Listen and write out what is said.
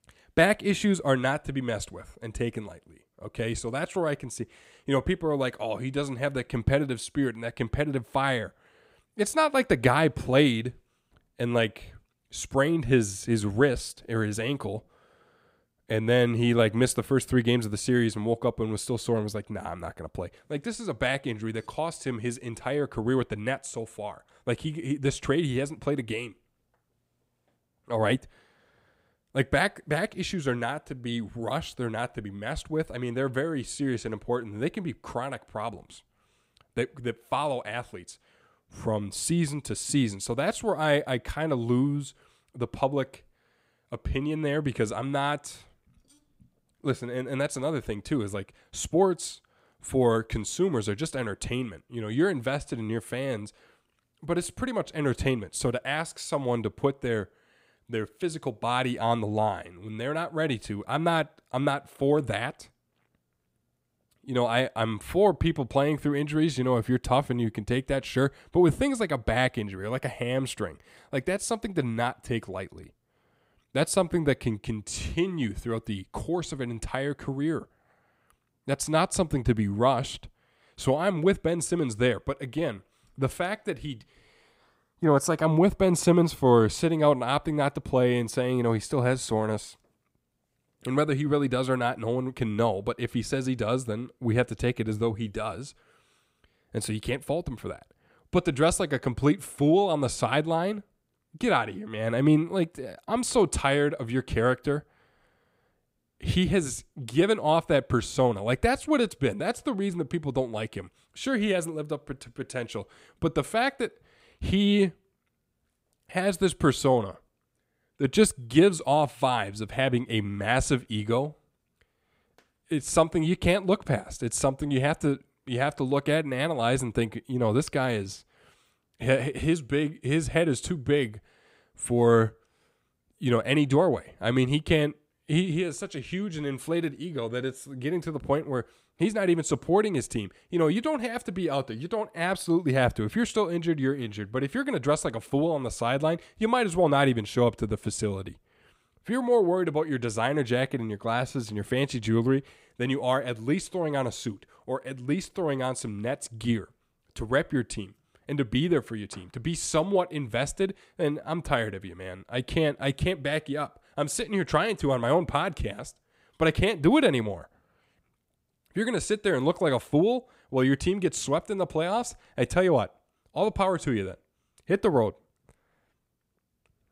back issues are not to be messed with and taken lightly. Okay, so that's where I can see, you know, people are like, oh, he doesn't have that competitive spirit and that competitive fire it's not like the guy played and like sprained his, his wrist or his ankle and then he like missed the first three games of the series and woke up and was still sore and was like nah i'm not gonna play like this is a back injury that cost him his entire career with the nets so far like he, he this trade he hasn't played a game all right like back back issues are not to be rushed they're not to be messed with i mean they're very serious and important they can be chronic problems that, that follow athletes from season to season so that's where i, I kind of lose the public opinion there because i'm not listen and, and that's another thing too is like sports for consumers are just entertainment you know you're invested in your fans but it's pretty much entertainment so to ask someone to put their their physical body on the line when they're not ready to i'm not i'm not for that you know, I, I'm for people playing through injuries. You know, if you're tough and you can take that, sure. But with things like a back injury or like a hamstring, like that's something to not take lightly. That's something that can continue throughout the course of an entire career. That's not something to be rushed. So I'm with Ben Simmons there. But again, the fact that he, you know, it's like I'm with Ben Simmons for sitting out and opting not to play and saying, you know, he still has soreness. And whether he really does or not, no one can know. But if he says he does, then we have to take it as though he does. And so you can't fault him for that. But to dress like a complete fool on the sideline, get out of here, man. I mean, like, I'm so tired of your character. He has given off that persona. Like, that's what it's been. That's the reason that people don't like him. Sure, he hasn't lived up to potential. But the fact that he has this persona that just gives off vibes of having a massive ego. It's something you can't look past. It's something you have to you have to look at and analyze and think, you know, this guy is his big his head is too big for you know, any doorway. I mean, he can't he has such a huge and inflated ego that it's getting to the point where he's not even supporting his team you know you don't have to be out there you don't absolutely have to if you're still injured you're injured but if you're going to dress like a fool on the sideline you might as well not even show up to the facility if you're more worried about your designer jacket and your glasses and your fancy jewelry than you are at least throwing on a suit or at least throwing on some nets gear to rep your team and to be there for your team to be somewhat invested then i'm tired of you man i can't i can't back you up i'm sitting here trying to on my own podcast but i can't do it anymore if you're going to sit there and look like a fool while your team gets swept in the playoffs i tell you what all the power to you then hit the road